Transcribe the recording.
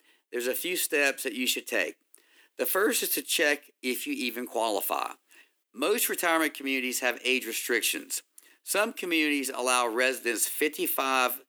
there's a few steps that you should take. The first is to check if you even qualify. Most retirement communities have age restrictions. Some communities allow residents 55